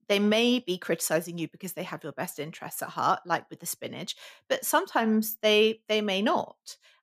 they may be criticizing you because they have your best interests at heart like with the spinach but sometimes they they may not